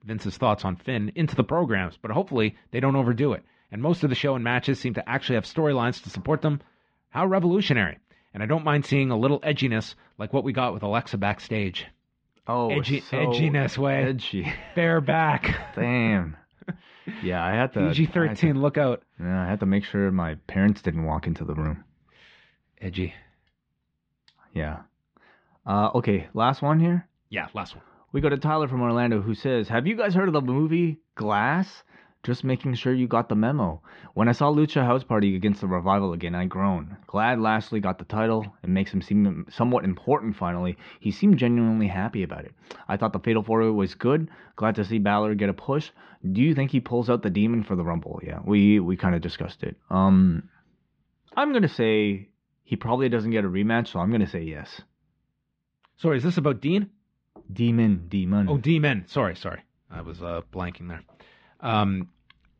Vince's thoughts on Finn into the programs, but hopefully they don't overdo it. And most of the show and matches seem to actually have storylines to support them. How revolutionary! And I don't mind seeing a little edginess like what we got with Alexa backstage. Oh, edgy. So edginess edgy. way. Edgy. Bare back. Damn. Yeah, I had to. EG13, look out. Yeah, I had to make sure my parents didn't walk into the room. Edgy. Yeah. Uh, okay, last one here. Yeah, last one. We go to Tyler from Orlando who says Have you guys heard of the movie Glass? Just making sure you got the memo. When I saw Lucha House Party against the Revival again, I groaned. Glad Lashley got the title. It makes him seem somewhat important finally. He seemed genuinely happy about it. I thought the Fatal Four was good. Glad to see Balor get a push. Do you think he pulls out the Demon for the Rumble? Yeah, we, we kind of discussed it. Um, I'm going to say he probably doesn't get a rematch, so I'm going to say yes. Sorry, is this about Dean? Demon, Demon. Oh, Demon. Sorry, sorry. I was uh, blanking there. Um